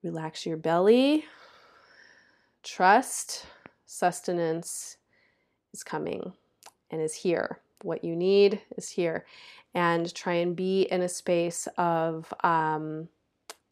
Relax your belly. Trust, sustenance is coming and is here. What you need is here. And try and be in a space of um,